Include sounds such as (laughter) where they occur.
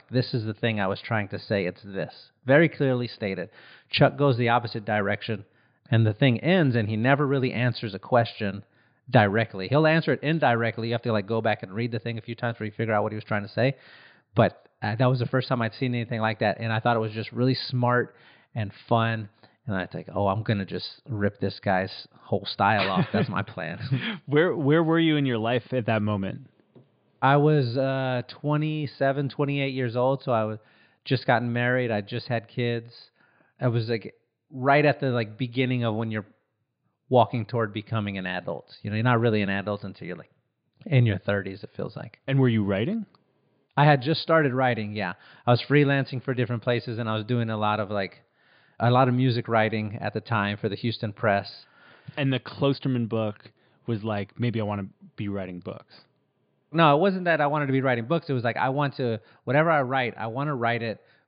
this is the thing i was trying to say it's this very clearly stated chuck goes the opposite direction and the thing ends and he never really answers a question directly he'll answer it indirectly you have to like go back and read the thing a few times where you figure out what he was trying to say but uh, that was the first time i'd seen anything like that and i thought it was just really smart and fun and i think oh i'm gonna just rip this guy's whole style off that's my plan (laughs) where, where were you in your life at that moment i was uh, 27 28 years old so i was just gotten married i just had kids i was like right at the like, beginning of when you're walking toward becoming an adult you know you're not really an adult until you're like in your yeah. 30s it feels like and were you writing i had just started writing yeah i was freelancing for different places and i was doing a lot of like a lot of music writing at the time for the houston press and the closterman book was like maybe i want to be writing books no it wasn't that i wanted to be writing books it was like i want to whatever i write i want to write it